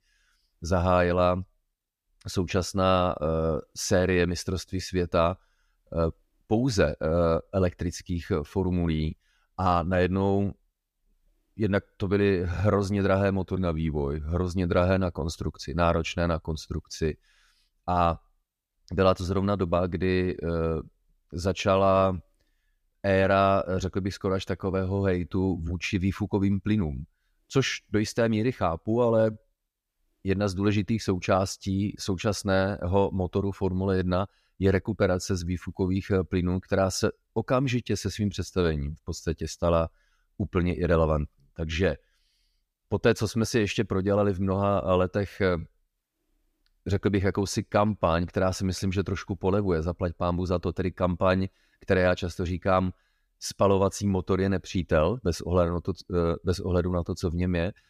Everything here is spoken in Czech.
zahájila současná série mistrovství světa pouze elektrických formulí a najednou Jednak to byly hrozně drahé motory na vývoj, hrozně drahé na konstrukci, náročné na konstrukci. A byla to zrovna doba, kdy začala éra, řekl bych skoro až takového hejtu vůči výfukovým plynům. Což do jisté míry chápu, ale jedna z důležitých součástí současného motoru Formule 1 je rekuperace z výfukových plynů, která se okamžitě se svým představením v podstatě stala úplně irrelevant. Takže po té, co jsme si ještě prodělali v mnoha letech, řekl bych jakousi kampaň, která si myslím, že trošku polevuje zaplať pámu za to, tedy kampaň, které já často říkám, spalovací motor je nepřítel, bez ohledu na to, co v něm je.